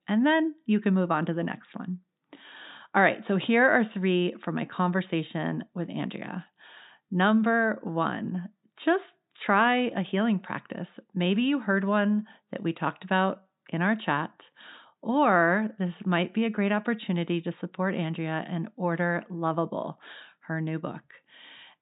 and then you can move on to the next one all right so here are three from my conversation with andrea number one just try a healing practice maybe you heard one that we talked about in our chat or this might be a great opportunity to support andrea and order lovable her new book